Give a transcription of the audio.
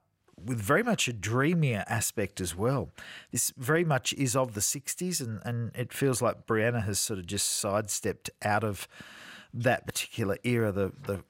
with very much a dreamier aspect as well. This very much is of the 60s, and, and it feels like Brianna has sort of just sidestepped out of that particular era, the, the,